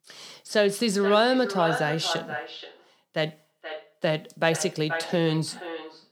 So it's this aromatization that, that basically turns